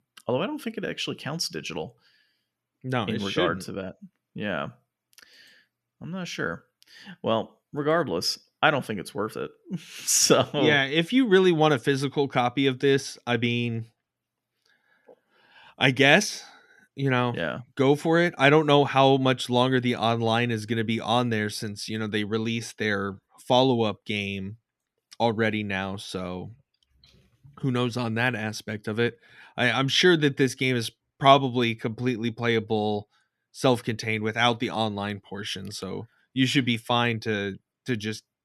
Although I don't think it actually counts digital. No, in regards to that. Yeah. I'm not sure. Well, regardless, I don't think it's worth it. so, yeah, if you really want a physical copy of this, I mean, I guess, you know, yeah. go for it. I don't know how much longer the online is going to be on there since, you know, they released their follow up game already now. So, who knows on that aspect of it? I, I'm sure that this game is probably completely playable, self contained without the online portion. So, you should be fine to to just